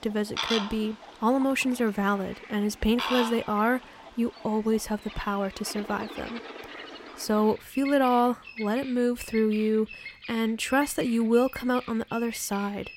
as it could be. All emotions are valid, and as painful as they are, you always have the power to survive them. So feel it all, let it move through you, and trust that you will come out on the other side,